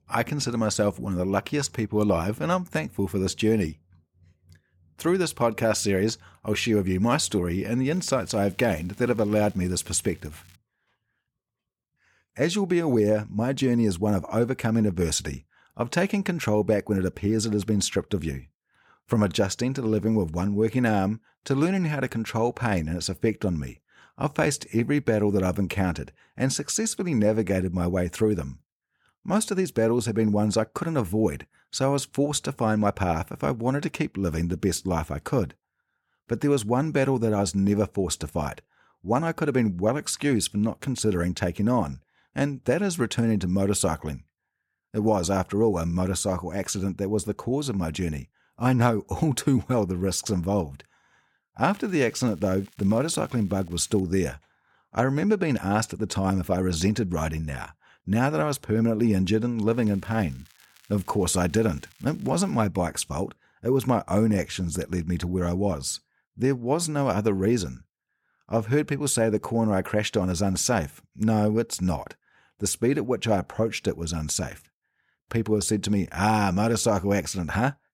I consider myself one of the luckiest people alive and I'm thankful for this journey. Through this podcast series, I'll share with you my story and the insights I have gained that have allowed me this perspective. As you'll be aware, my journey is one of overcoming adversity, of taking control back when it appears it has been stripped of you. From adjusting to living with one working arm, to learning how to control pain and its effect on me, I've faced every battle that I've encountered and successfully navigated my way through them. Most of these battles have been ones I couldn't avoid, so I was forced to find my path if I wanted to keep living the best life I could. But there was one battle that I was never forced to fight, one I could have been well excused for not considering taking on, and that is returning to motorcycling. It was, after all, a motorcycle accident that was the cause of my journey. I know all too well the risks involved. After the accident, though, the motorcycling bug was still there. I remember being asked at the time if I resented riding now. Now that I was permanently injured and living in pain. Of course, I didn't. It wasn't my bike's fault. It was my own actions that led me to where I was. There was no other reason. I've heard people say the corner I crashed on is unsafe. No, it's not. The speed at which I approached it was unsafe. People have said to me, Ah, motorcycle accident, huh?